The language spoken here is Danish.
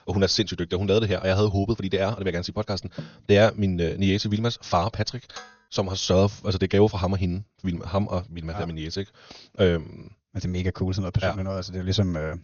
og hun er sindssygt dygtig, og hun lavede det her, og jeg havde håbet, fordi det er, og det vil jeg gerne sige i podcasten, det er min øh, niese Vilmas far, Patrick, som har sørget... F- altså det gaver fra ham og hende, Vilma, ham og Vilma, ja. der er min niese. ikke? Altså øhm. det er mega cool, sådan noget personligt. Ja. Altså, det er jo ligesom...